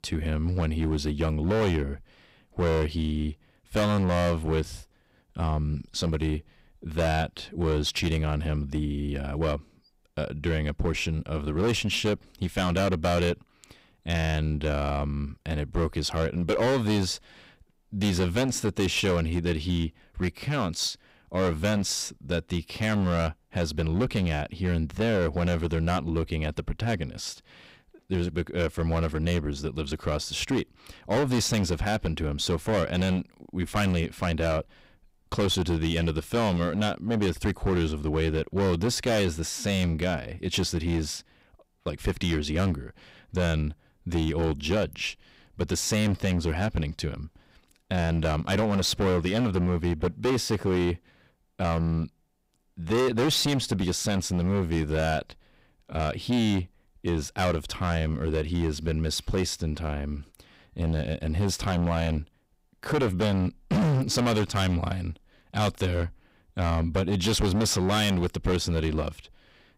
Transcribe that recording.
to him when he was a young lawyer, where he fell in love with um, somebody that was cheating on him. The uh, well, uh, during a portion of the relationship, he found out about it, and um, and it broke his heart. And, but all of these these events that they show, and he that he recounts are events that the camera has been looking at here and there whenever they're not looking at the protagonist. there's a book uh, from one of her neighbors that lives across the street. all of these things have happened to him so far. and then we finally find out closer to the end of the film, or not maybe the three quarters of the way that, whoa, this guy is the same guy. it's just that he's like 50 years younger than the old judge. but the same things are happening to him. And um, I don't want to spoil the end of the movie, but basically, um, they, there seems to be a sense in the movie that uh, he is out of time, or that he has been misplaced in time, and, and his timeline could have been some other timeline out there, um, but it just was misaligned with the person that he loved,